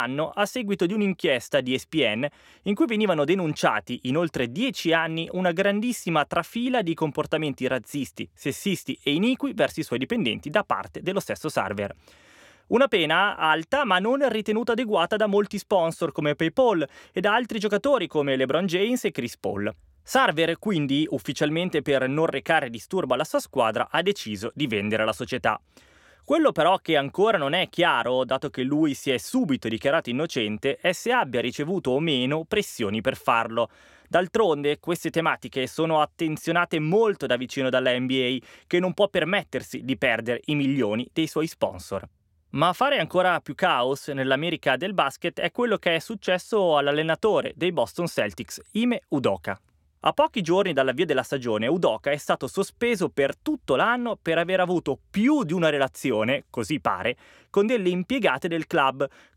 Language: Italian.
a seguito di un'inchiesta di ESPN in cui venivano denunciati in oltre dieci anni una grandissima trafila di comportamenti razzisti, sessisti e iniqui verso i suoi dipendenti da parte dello stesso Sarver. Una pena alta ma non ritenuta adeguata da molti sponsor come PayPal e da altri giocatori come LeBron James e Chris Paul. Sarver quindi, ufficialmente per non recare disturbo alla sua squadra, ha deciso di vendere la società. Quello però che ancora non è chiaro, dato che lui si è subito dichiarato innocente, è se abbia ricevuto o meno pressioni per farlo. D'altronde queste tematiche sono attenzionate molto da vicino dalla NBA che non può permettersi di perdere i milioni dei suoi sponsor. Ma fare ancora più caos nell'America del basket è quello che è successo all'allenatore dei Boston Celtics, Ime Udoka. A pochi giorni dall'avvio della stagione, Udoka è stato sospeso per tutto l'anno per aver avuto più di una relazione, così pare, con delle impiegate del club,